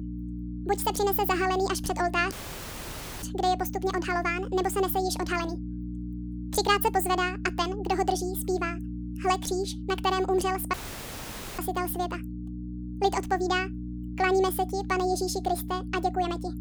Buď se přinese zahalený až před oltář, kde je postupně odhalován nebo se nese již odhalený. Třikrát se pozvedá a ten, kdo ho drží, zpívá: Hle kříž, na kterém umřel Spasitel světa. Lid odpovídá: Klaníme se ti, pane Ježíši Kriste, a děkujeme ti.